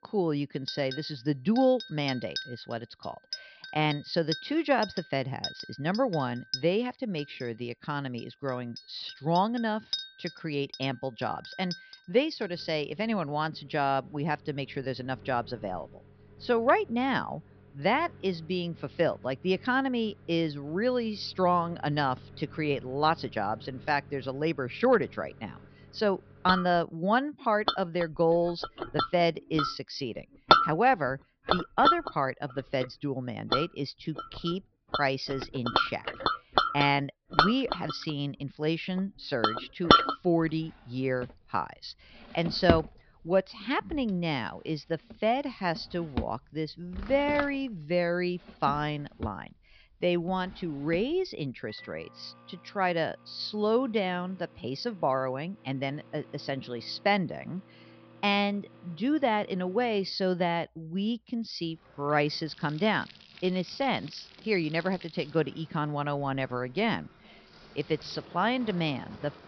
cool, you can say this is the dual mandate, is what it's called. And so the two jobs the Fed has is number one, they have to make sure the economy is growing strong enough. To create ample jobs. And they sort of say if anyone wants a job, we have to make sure there's enough jobs available. So, right now, that is being fulfilled. Like the economy is really strong enough to create lots of jobs. In fact, there's a labor shortage right now. So, on the one part of their goals, the Fed is succeeding. However, the other part of the Fed's dual mandate is to keep prices in check. And we have seen inflation surge to 40 year highs. And so, what's happening now is the Fed has to walk this very, very fine line. They want to raise interest rates to try to slow down the pace of borrowing and then essentially spending, and do that in a way so that we can see prices come down. In a sense, here, you never have to take, go to Econ 101 ever again. If it's supply and demand, the